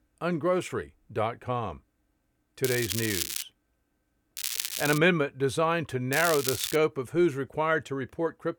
Ungrocery.com. Today's news. An amendment designed to narrow the scope of who's required to report